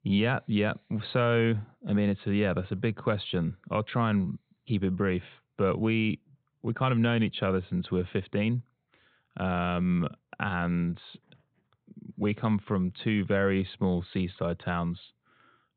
yeah yeah so i mean it's a yeah that's a big question i'll try and keep it brief but we we kind of known each other since we were 15 um and we come from two very small seaside towns,